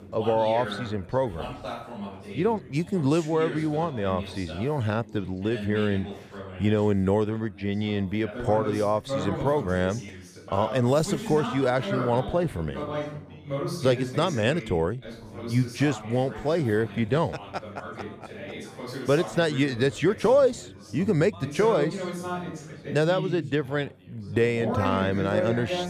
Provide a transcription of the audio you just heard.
of our off season program. You don't, you can live wherever you want in the off season. You don't have to live here in, you know, in Northern Virginia and be a part of the off season program. Uh, unless of course you actually want to play for me it's like it's not mandatory you just won't play here if you don't but it's not that's your choice you can make the choice now that was a different day and time and i